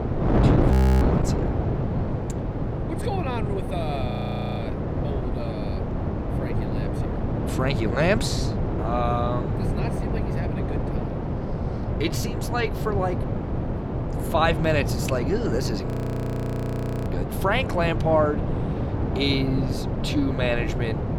to Valencia. What's going on with uh old uh Frankie Lamps here? Frankie Lamps? Um does not seem like he's having a good time. It seems like for like five minutes, it's like, ooh, this isn't good. Frank Lampard is to management